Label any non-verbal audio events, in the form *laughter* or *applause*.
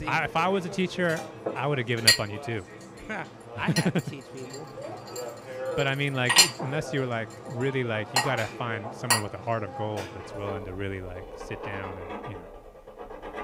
I, if i was a teacher i would have given up on you too *laughs* *laughs* i have to teach people but i mean like unless you're like really like you gotta find someone with a heart of gold that's willing to really like sit down and you know